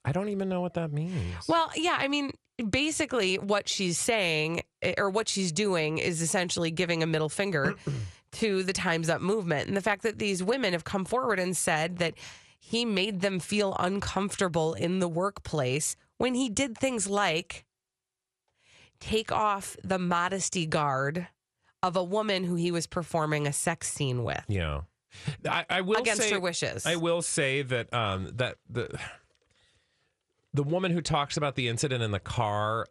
I don't even know what that means. Well, yeah, I mean, basically, what she's saying or what she's doing is essentially giving a middle finger to the Times Up movement and the fact that these women have come forward and said that he made them feel uncomfortable in the workplace when he did things like take off the modesty guard of a woman who he was performing a sex scene with. Yeah, I, I will against say, her wishes. I will say that um, that the. The woman who talks about the incident in the car,